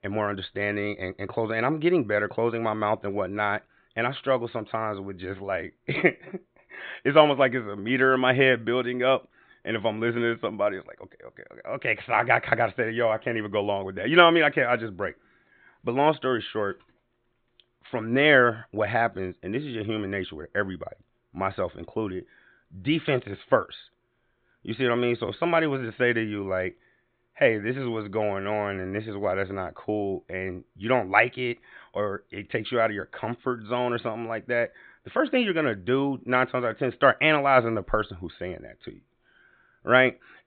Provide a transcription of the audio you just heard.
and more understanding and, and closing. And I'm getting better closing my mouth and whatnot. And I struggle sometimes with just like it's almost like it's a meter in my head building up. And if I'm listening to somebody, it's like okay, okay, okay, okay, because I got I gotta say to you I can't even go along with that. You know what I mean? I can't. I just break. But long story short, from there, what happens? And this is your human nature with everybody, myself included. Defense is first. You see what I mean? So if somebody was to say to you like, "Hey, this is what's going on, and this is why that's not cool, and you don't like it," Or it takes you out of your comfort zone, or something like that. The first thing you're gonna do, nine times out of ten, start analyzing the person who's saying that to you, right?